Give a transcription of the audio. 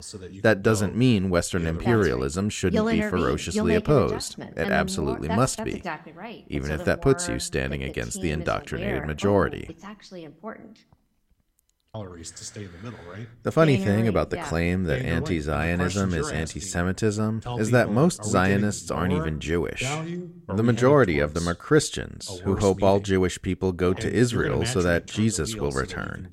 That doesn't mean Western imperialism shouldn't be ferociously opposed. It absolutely must be, even if that puts you standing against the indoctrinated majority. The funny thing about the claim that anti Zionism is anti Semitism is that most Zionists aren't even Jewish. The majority of them are Christians, who hope all Jewish people go to Israel so that Jesus will return.